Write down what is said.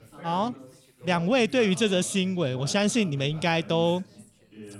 。好，两位对于这则新闻，我相信你们应该都